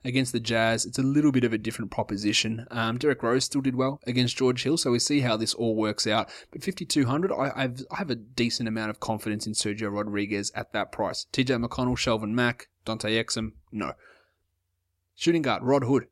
against the jazz it's a little bit of a different proposition um, derek rose still did well against george hill so we see how this all works out but 5200 I, I have a decent amount of confidence in sergio rodriguez at that price t.j mcconnell shelvin mack dante exum no shooting guard rod hood